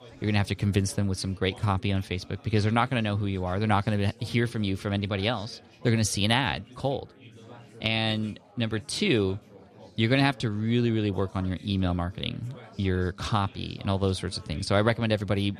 going to have to convince them with some great copy on Facebook because they're not going to know who you are. They're not going to hear from you from anybody else. They're going to see an ad cold. And number two, you're going to have to really, really work on your email marketing your copy and all those sorts of things so i recommend everybody